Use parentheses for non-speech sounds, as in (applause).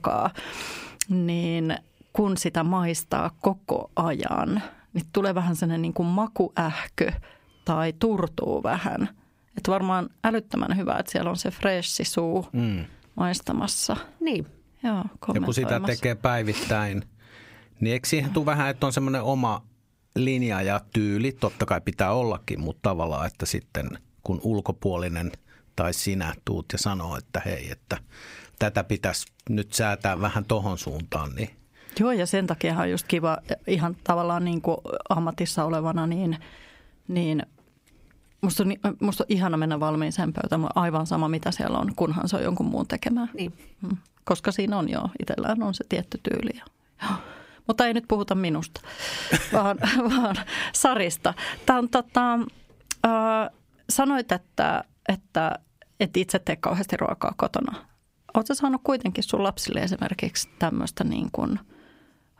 niin kun sitä maistaa koko ajan, niin tulee vähän sellainen niin kuin makuähkö tai turtuu vähän. Että Varmaan älyttömän hyvä, että siellä on se freshi suu mm. maistamassa. Niin, Joo, ja kun sitä tekee päivittäin niin eikö siihen tule vähän, että on semmoinen oma linja ja tyyli, totta kai pitää ollakin, mutta tavallaan, että sitten kun ulkopuolinen tai sinä tuut ja sanoo, että hei, että tätä pitäisi nyt säätää vähän tohon suuntaan. Niin. Joo, ja sen takia on just kiva ihan tavallaan niin kuin ammatissa olevana, niin, niin musta, musta on, ihana mennä valmiin sen pöytä. aivan sama mitä siellä on, kunhan se on jonkun muun tekemään. Niin. Koska siinä on jo itsellään on se tietty tyyli. Joo mutta ei nyt puhuta minusta, vaan, (laughs) vaan Sarista. Tämä on, tota, ää, sanoit, että, että, että itse tee kauheasti ruokaa kotona. Oletko saanut kuitenkin sun lapsille esimerkiksi tämmöistä niin kuin